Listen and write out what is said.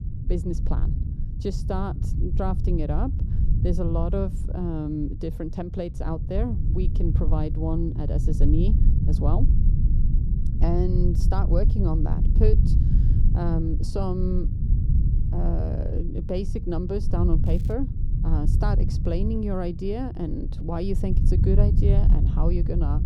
business plan. Just start drafting it up. There's a lot of um, different templates out there. We can provide one at SSNE as well, and start working on that. Put um, some. Uh, basic numbers down on paper. Uh, start explaining your idea and why you think it's a good idea and how you're gonna